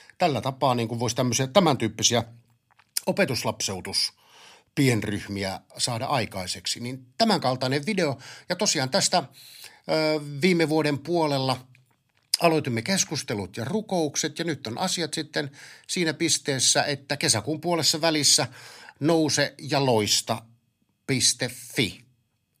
tällä tapaa niin kuin voisi tämmöisiä tämän tyyppisiä opetuslapseutus pienryhmiä saada aikaiseksi, niin tämänkaltainen video. Ja tosiaan tästä ö, viime vuoden puolella aloitimme keskustelut ja rukoukset, ja nyt on asiat sitten siinä pisteessä, että kesäkuun puolessa välissä nousejaloista.fi